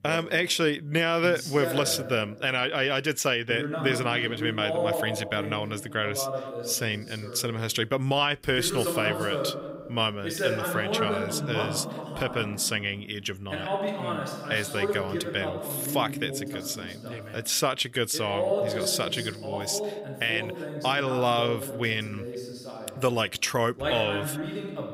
Um actually now that we've listed them, and I, I I did say that there's an argument to be made that my friends are about it, and no one is the greatest scene in cinema history, but my personal favorite moment in the franchise is Pippin singing Edge of Night mm. as they go into battle. Fuck, that's a good scene. Yeah, man. It's such a good song. He's got such a good voice. And I love when the like trope of